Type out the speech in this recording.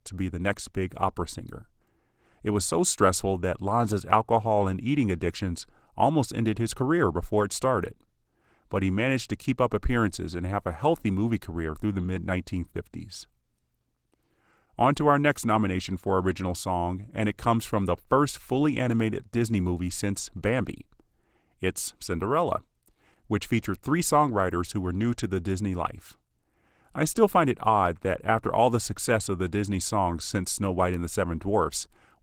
to be the next big opera singer. It was so stressful that Lanza's alcohol and eating addictions almost ended his career before it started. But he managed to keep up appearances and have a healthy movie career through the mid 1950s. On to our next nomination for original song, and it comes from the first fully animated Disney movie since Bambi it's Cinderella, which featured three songwriters who were new to the Disney life. I still find it odd that after all the success of the Disney songs since Snow White and the Seven Dwarfs,